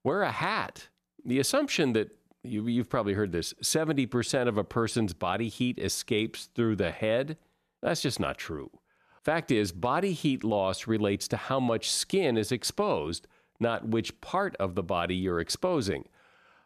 Wear a hat. The assumption that, you've probably heard this, 70% of a person's body heat escapes through the head. That's just not true. Fact is, body heat loss relates to how much skin is exposed, not which part of the body you're exposing.